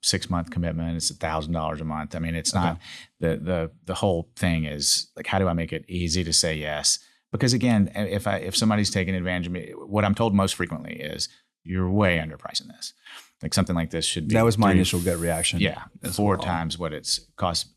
six month commitment. It's a thousand dollars a month. I mean, it's okay. not the the the whole thing is like, how do I make it easy to say yes? Because again, if I if somebody's taking advantage of me, what I'm told most frequently is you're way underpricing this. Like something like this should be. That was my three. initial gut reaction. Yeah. As four as well. times what it's cost.